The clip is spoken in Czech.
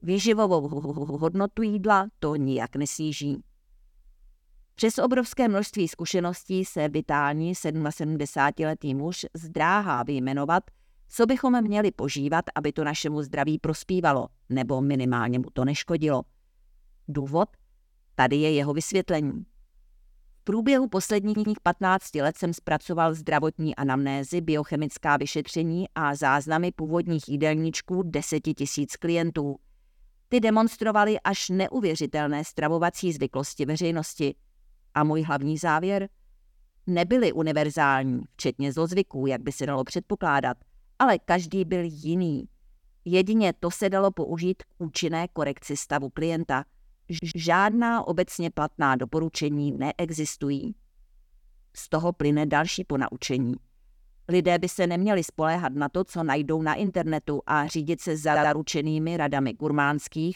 Vyživovou hodnotu jídla to nijak nesníží. Přes obrovské množství zkušeností se vitální 77-letý muž zdráhá vyjmenovat, co bychom měli požívat, aby to našemu zdraví prospívalo, nebo minimálně mu to neškodilo. Důvod? Tady je jeho vysvětlení. V průběhu posledních 15 let jsem zpracoval zdravotní anamnézy, biochemická vyšetření a záznamy původních jídelníčků 10 000 klientů. Ty demonstrovaly až neuvěřitelné stravovací zvyklosti veřejnosti, a můj hlavní závěr? Nebyly univerzální, včetně zlozvyků, jak by se dalo předpokládat, ale každý byl jiný. Jedině to se dalo použít k účinné korekci stavu klienta. Žádná obecně platná doporučení neexistují. Z toho plyne další ponaučení. Lidé by se neměli spoléhat na to, co najdou na internetu a řídit se s zaručenými radami